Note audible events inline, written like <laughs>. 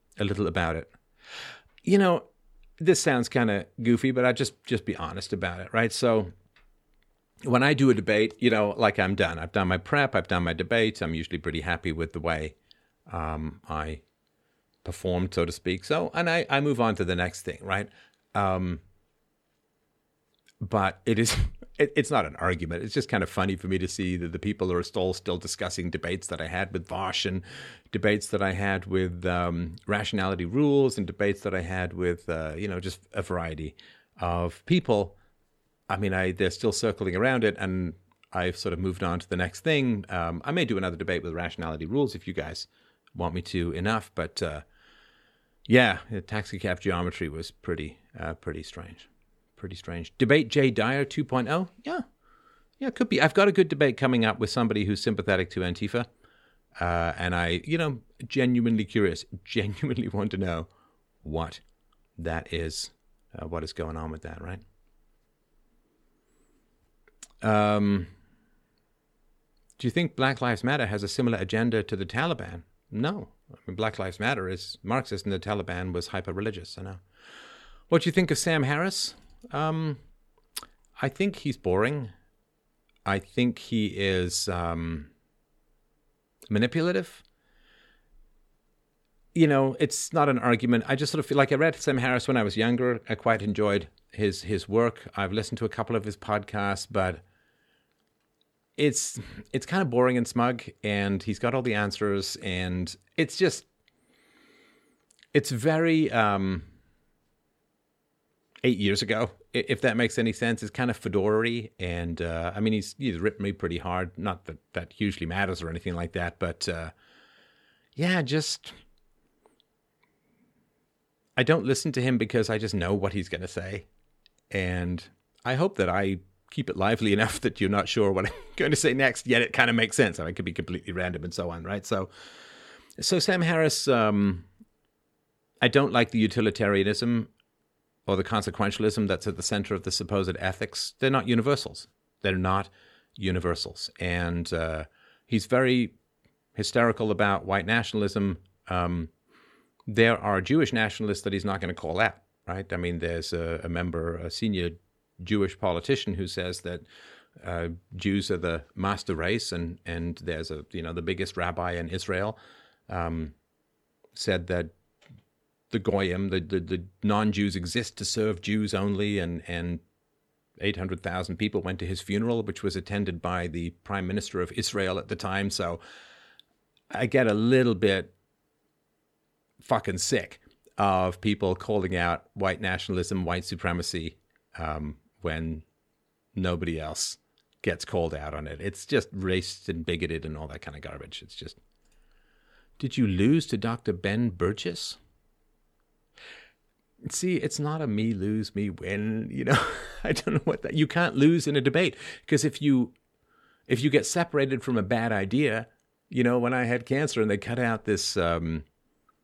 a little about it you know this sounds kind of goofy but i just just be honest about it right so when i do a debate you know like i'm done i've done my prep i've done my debates i'm usually pretty happy with the way um, i performed so to speak so and i, I move on to the next thing right um, but it is <laughs> It's not an argument. It's just kind of funny for me to see that the people are still, still discussing debates that I had with Vosh and debates that I had with um, rationality rules and debates that I had with, uh, you know, just a variety of people. I mean, I, they're still circling around it and I've sort of moved on to the next thing. Um, I may do another debate with rationality rules if you guys want me to enough. But uh, yeah, taxi geometry was pretty uh, pretty strange. Pretty strange. Debate J. Dyer 2.0? Yeah. Yeah, it could be. I've got a good debate coming up with somebody who's sympathetic to Antifa. Uh, and I, you know, genuinely curious, genuinely want to know what that is, uh, what is going on with that, right? Um, do you think Black Lives Matter has a similar agenda to the Taliban? No. I mean, Black Lives Matter is Marxist, and the Taliban was hyper religious, I so know. What do you think of Sam Harris? Um I think he's boring. I think he is um manipulative. You know, it's not an argument. I just sort of feel like I read Sam Harris when I was younger. I quite enjoyed his his work. I've listened to a couple of his podcasts, but it's it's kind of boring and smug and he's got all the answers and it's just it's very um eight years ago if that makes any sense It's kind of fedora-y, and uh, i mean he's he's written me pretty hard not that that hugely matters or anything like that but uh, yeah just i don't listen to him because i just know what he's going to say and i hope that i keep it lively enough that you're not sure what i'm going to say next yet it kind of makes sense i mean, it could be completely random and so on right so, so sam harris um, i don't like the utilitarianism or the consequentialism that's at the center of the supposed ethics—they're not universals. They're not universals, and uh, he's very hysterical about white nationalism. Um, there are Jewish nationalists that he's not going to call out, right? I mean, there's a, a member, a senior Jewish politician, who says that uh, Jews are the master race, and and there's a you know the biggest rabbi in Israel um, said that. The Goyim, the, the, the non-Jews, exist to serve Jews only, and and eight hundred thousand people went to his funeral, which was attended by the Prime Minister of Israel at the time. So, I get a little bit fucking sick of people calling out white nationalism, white supremacy, um, when nobody else gets called out on it. It's just racist and bigoted and all that kind of garbage. It's just, did you lose to Doctor Ben Burgess? see it's not a me lose me win you know i don't know what that you can't lose in a debate because if you if you get separated from a bad idea you know when i had cancer and they cut out this um,